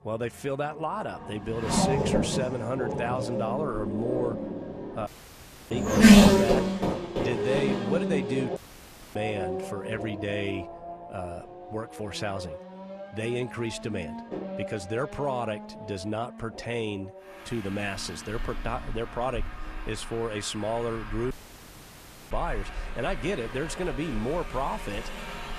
Well, they fill that lot up. They build a six or seven hundred thousand dollar or more uh, property on that, did they what did they do demand for everyday uh, workforce housing? They increase demand because their product does not pertain to the masses. Their pro- their product is for a smaller group buyers. And I get it, there's going to be more profit